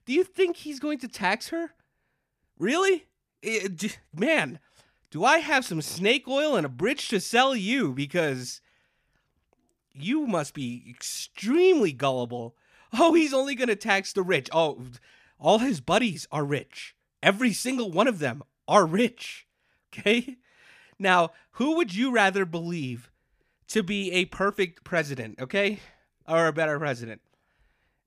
Do you think he's going to tax her? Really? It, man, do I have some snake oil and a bridge to sell you because. You must be extremely gullible. Oh, he's only going to tax the rich. Oh, all his buddies are rich. Every single one of them are rich. Okay. Now, who would you rather believe to be a perfect president? Okay. Or a better president?